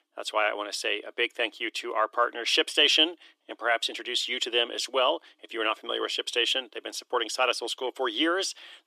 That's why I want to say a big thank you to our partner ShipStation, and perhaps introduce you to them as well. If you are not familiar with ShipStation, they've been supporting Side School for years.